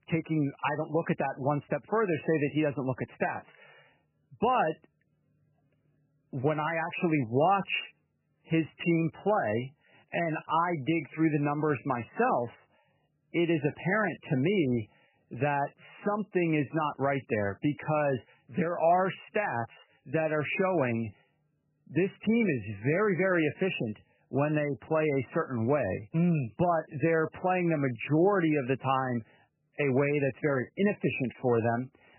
taking, I don't look at that. One step further, say that he doesn't look at stats, but when I actually watch his team play. And I dig through the numbers myself, it is apparent to me that something is not right there because there are stats that are showing this team is very, very efficient when they play a certain way. Mm. But they're playing the majority of the time a way that's very inefficient for them,